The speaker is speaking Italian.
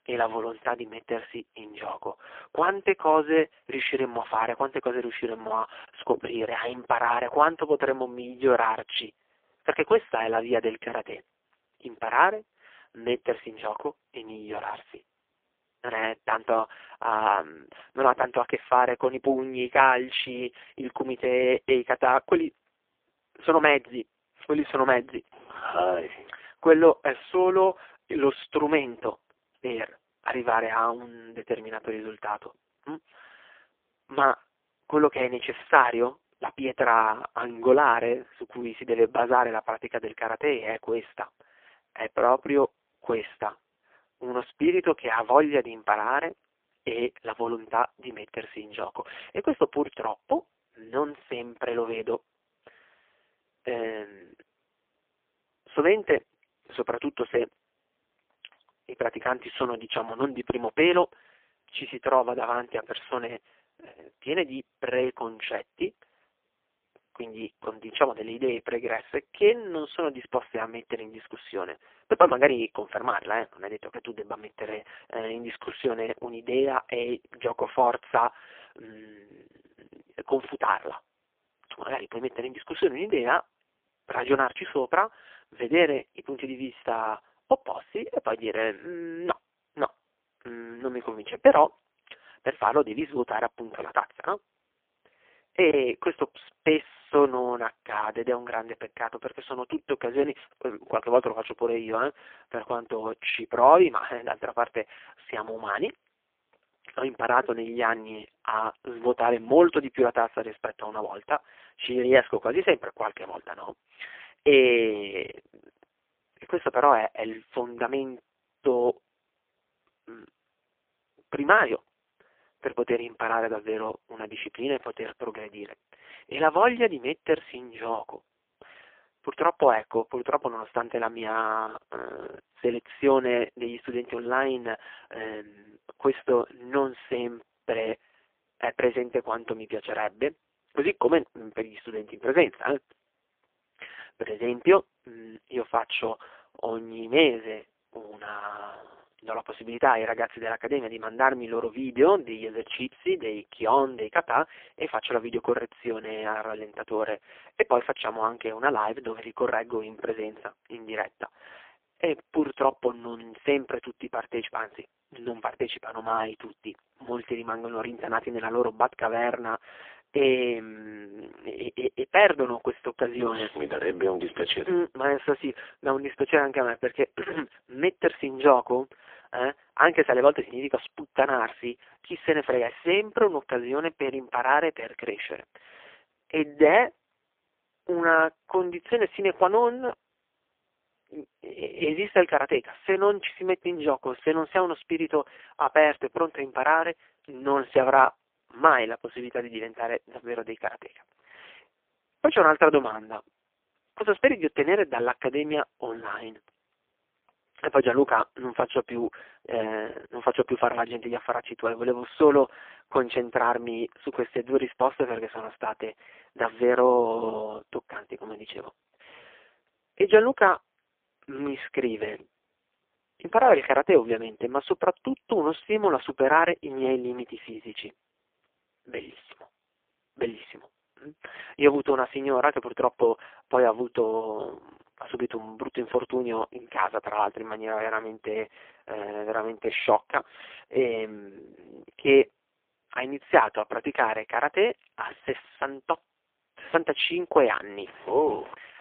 e la volontà di mettersi in gioco, quante cose riusciremmo a fare? Quante cose riusciremmo a scoprire? A imparare? Quanto potremmo migliorarci? Perché questa è la via del karate: imparare, mettersi in gioco e migliorarsi. È tanto, uh, non ha tanto a che fare con i pugni, i calci, il kumite e i kata. Quelli sono mezzi. Quelli sono mezzi. Hi. Quello è solo lo strumento per arrivare a un determinato risultato. Mm? Ma quello che è necessario, la pietra angolare su cui si deve basare la pratica del karate, è questa. È proprio questa uno spirito che ha voglia di imparare e la volontà di mettersi in gioco. E questo purtroppo non sempre lo vedo. Ehm, sovente, soprattutto se i praticanti sono, diciamo, non di primo pelo, ci si trova davanti a persone eh, piene di preconcetti quindi con, diciamo, delle idee pregresse che non sono disposte a mettere in discussione. Per poi magari confermarla, eh? Non è detto che tu debba mettere eh, in discussione un'idea e gioco forza mh, confutarla. Tu magari puoi mettere in discussione un'idea, ragionarci sopra, vedere i punti di vista opposti e poi dire mh, no, no, mh, non mi convince. Però per farlo devi svuotare appunto la tazza, no? E questo spesso non accade ed è un grande peccato perché sono tutte occasioni, qualche volta lo faccio pure io, eh, per quanto ci provi, ma d'altra parte siamo umani. Ho imparato negli anni a svuotare molto di più la tazza rispetto a una volta, ci riesco quasi sempre, qualche volta no. E, e questo però è, è il fondamento primario. Per poter imparare davvero una disciplina e poter progredire e la voglia di mettersi in gioco. Purtroppo ecco, purtroppo, nonostante la mia eh, selezione degli studenti online, ehm, questo non sempre è presente quanto mi piacerebbe, così come mh, per gli studenti in presenza. Eh. Per esempio, mh, io faccio ogni mese. Una. Do la possibilità ai ragazzi dell'Accademia di mandarmi i loro video degli esercizi, dei kion, dei katà e faccio la videocorrezione al rallentatore. E poi facciamo anche una live dove li correggo in presenza, in diretta. E purtroppo, non sempre tutti partecipano, anzi, non partecipano mai tutti, molti rimangono rintanati nella loro bad caverna. E, e, e perdono quest'occasione. Mi darebbe un dispiacere, mm, ma sì, da un dispiacere anche a me perché mettersi in gioco, eh, anche se alle volte significa sputtanarsi, chi se ne frega è sempre un'occasione per imparare, per crescere ed è una condizione sine qua non. Esiste il karateka se non ci si mette in gioco se non si ha uno spirito aperto e pronto a imparare, non si avrà mai la possibilità di diventare davvero dei karateka poi c'è un'altra domanda cosa speri di ottenere dall'accademia online e poi Gianluca non faccio più, eh, non faccio più fare la gente di affaracci tuoi, volevo solo concentrarmi su queste due risposte perché sono state davvero toccanti come dicevo e Gianluca mi scrive imparare il karate ovviamente ma soprattutto uno stimolo a superare i miei limiti fisici bellissimo bellissimo io ho avuto una signora che purtroppo poi ha avuto ha subito un brutto infortunio in casa tra l'altro in maniera veramente eh, veramente sciocca e che ha iniziato a praticare karate a 60, 65 anni oh